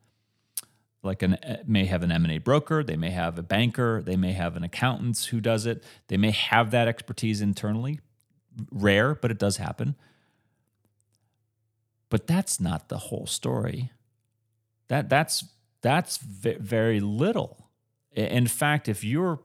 like an may have an M&A broker, they may have a banker, they may have an accountant who does it. They may have that expertise internally rare, but it does happen. But that's not the whole story. That that's that's v- very little. In fact, if your